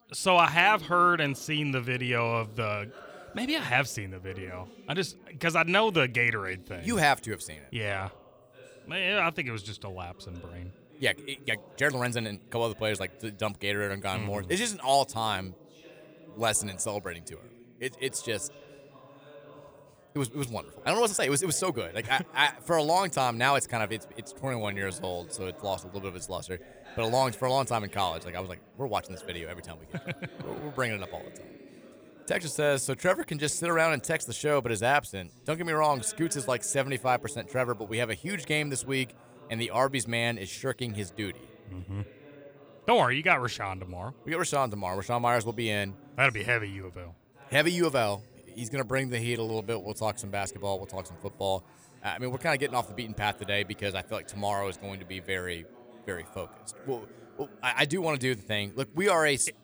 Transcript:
so I have heard and seen the video of the maybe I have seen the video I just because I know the Gatorade thing you have to have seen it yeah man I think it was just a lapse in brain yeah it, yeah Jared Lorenzen and a couple other players like to dump Gatorade on Guy mm-hmm. Morris it's just an all-time lesson in celebrating too early it, it's just it was, it was wonderful. I don't know what else to say. It was it was so good. Like I, I, for a long time now, it's kind of it's it's 21 years old, so it's lost a little bit of its luster. But a long, for a long time in college, like I was like, we're watching this video every time we get drunk. we're, we're bringing it up all the time. Texas says so. Trevor can just sit around and text the show, but is absent. Don't get me wrong. Scoots is like 75 percent Trevor, but we have a huge game this week, and the Arby's man is shirking his duty. Mm-hmm. Don't worry, you got Rashawn tomorrow. We got Rashawn tomorrow. Rashawn Myers will be in. That'll be heavy. U of L. Heavy. U of He's going to bring the heat a little bit. We'll talk some basketball. We'll talk some football. I mean, we're kind of getting off the beaten path today because I feel like tomorrow is going to be very, very focused. Well, we'll I do want to do the thing. Look, we are